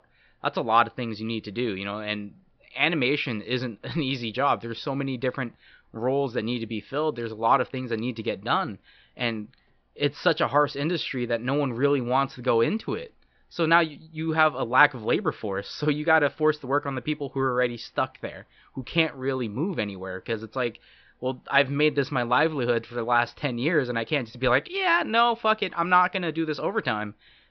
that's a lot of things you need to do, you know, and animation isn't an easy job. There's so many different roles that need to be filled, there's a lot of things that need to get done. And,. It's such a harsh industry that no one really wants to go into it. So now you have a lack of labor force. So you got to force the work on the people who are already stuck there, who can't really move anywhere. Cause it's like, well, I've made this my livelihood for the last 10 years and I can't just be like, yeah, no, fuck it. I'm not going to do this overtime.